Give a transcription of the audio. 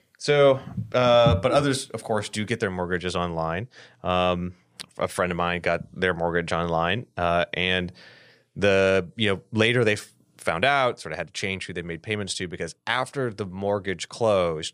So, uh, but others, of course, do get their mortgages online. Um, a friend of mine got their mortgage online, uh, and the you know later they f- found out, sort of had to change who they made payments to because after the mortgage closed,